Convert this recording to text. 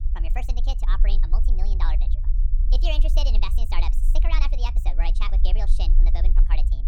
from your first syndicate to operating a multi million dollar venture fund. If you're interested in investing in startups, stick around after the episode where I chat with Gabriel Shin from the Vobin from Carta team,